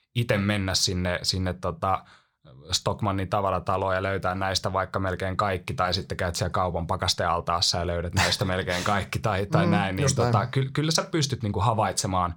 itse mennä sinne, sinne tota Stockmannin tavarataloon ja löytää näistä vaikka melkein kaikki, tai sitten käyt siellä kaupan pakastealtaassa ja löydät näistä melkein kaikki, tai, tai mm, näin. Niin tota. Tota, ky- kyllä sä pystyt niin havaitsemaan